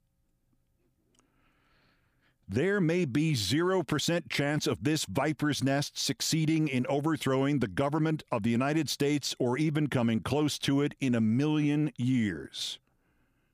There may be 0% chance of this viper's nest succeeding in overthrowing the government of the United States or even coming close to it in a million years.